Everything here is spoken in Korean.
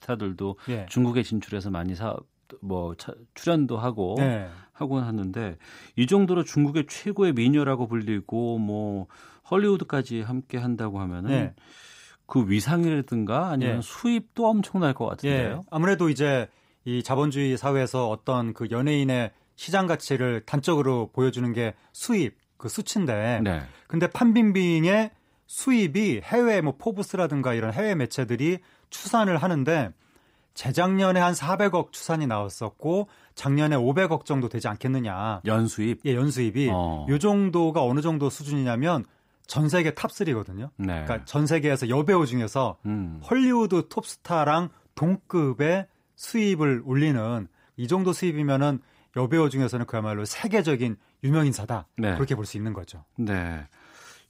네. 중국에 진출해서 많이 사업, 뭐 출연도 하고 네. 하고는 는데이 정도로 중국의 최고의 미녀라고 불리고 뭐 할리우드까지 함께 한다고 하면은 네. 그 위상이라든가 아니면 네. 수입도 엄청날 것 같은데요? 네. 아무래도 이제 이 자본주의 사회에서 어떤 그 연예인의 시장 가치를 단적으로 보여주는 게 수입 그 수치인데 네. 근데 판빙빙의 수입이 해외 뭐포부스라든가 이런 해외 매체들이 추산을 하는데. 재작년에 한 400억 추산이 나왔었고 작년에 500억 정도 되지 않겠느냐. 연수입. 예, 연수입이 이 어. 정도가 어느 정도 수준이냐면 전 세계 탑3거든요. 네. 그러니까 전 세계에서 여배우 중에서 음. 헐리우드 톱스타랑 동급의 수입을 올리는이 정도 수입이면 은 여배우 중에서는 그야말로 세계적인 유명인사다. 네. 그렇게 볼수 있는 거죠. 네.